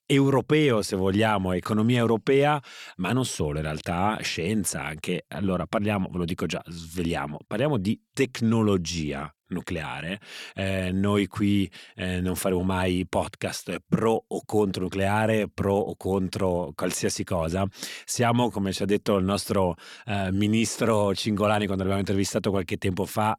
europeo, se vogliamo, economia europea, ma non solo, in realtà scienza anche, allora parliamo, ve lo dico già, svegliamo, parliamo di tecnologia nucleare eh, noi qui eh, non faremo mai podcast pro o contro nucleare pro o contro qualsiasi cosa siamo come ci ha detto il nostro eh, ministro Cingolani quando l'abbiamo intervistato qualche tempo fa